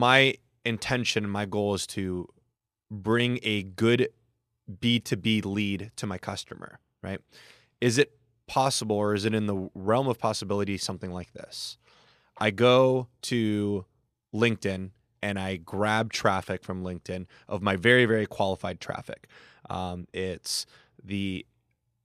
intention, my goal is to bring a good B2B lead to my customer, right? Is it possible or is it in the realm of possibility something like this? I go to. LinkedIn and I grab traffic from LinkedIn of my very, very qualified traffic. Um, it's the